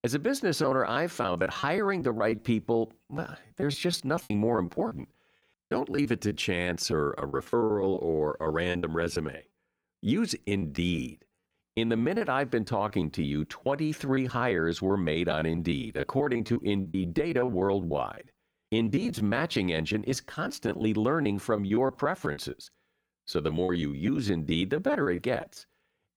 As a business owner, I've found that hiring the right people, well, there's just nothing more important. Don't leave it to chance or a referral or a random resume. Use Indeed. In the minute I've been talking to you, 23 hires were made on Indeed, according to Indeed data worldwide. Indeed's matching engine is constantly learning from your preferences. So the more you use Indeed, the better it gets.